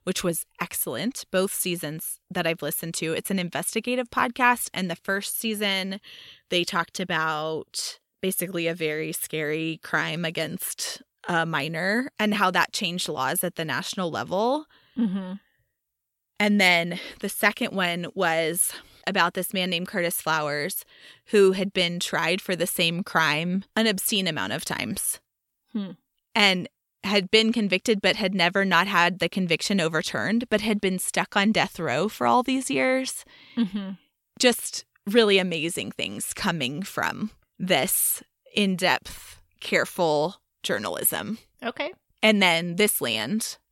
Which was excellent. Both seasons that I've listened to it's an investigative podcast. And the first season, they talked about basically a very scary crime against a minor and how that changed laws at the national level. Mm-hmm. And then the second one was about this man named Curtis Flowers who had been tried for the same crime an obscene amount of times. Mm-hmm. And had been convicted, but had never not had the conviction overturned, but had been stuck on death row for all these years. Mm-hmm. Just really amazing things coming from this in depth, careful journalism. Okay. And then this land